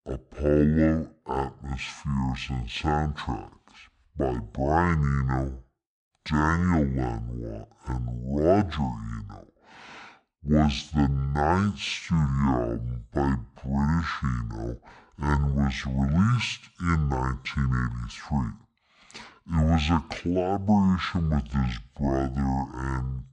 apollo atmospheres and soundtracks by brian eno daniel lanois and roger eno was the ninth studio album by british eno and was released in 1983 it was a collaboration with his brother and